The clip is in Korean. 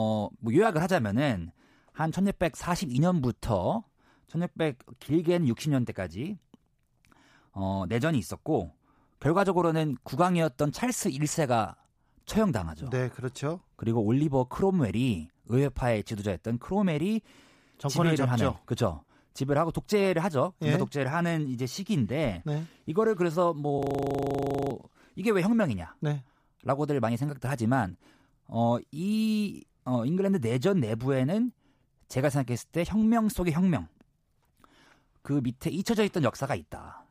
뭐, 요약을 하자면은, 한 1642년부터, 1600, 길게는 60년대까지, 어, 내전이 있었고, 결과적으로는 국왕이었던 찰스 1세가, 처형당하죠 네, 그렇죠. 그리고 올리버 크롬웰이 의회파의 지도자였던 크롬웰이 정권을 지배를 하죠 그죠 집배를 하고 독재를 하죠 네. 독재를 하는 이제 시기인데 네. 이거를 그래서 뭐 이게 왜 혁명이냐라고들 네. 많이 생각들 하지만 어~ 이~ 어~ 잉글랜드 내전 내부에는 제가 생각했을 때 혁명 속의 혁명 그 밑에 잊혀져 있던 역사가 있다